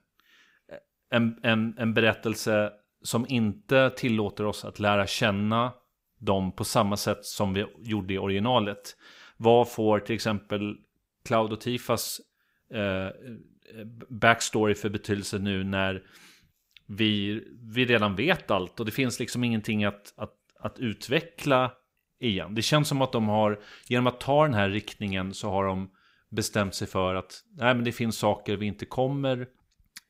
En, en, en berättelse som inte tillåter oss att lära känna dem på samma sätt som vi gjorde i originalet. Vad får till exempel Cloud och Tifas eh, backstory för betydelse nu när... Vi, vi redan vet allt och det finns liksom ingenting att, att, att utveckla igen. Det känns som att de har, genom att ta den här riktningen så har de bestämt sig för att nej men det finns saker vi inte kommer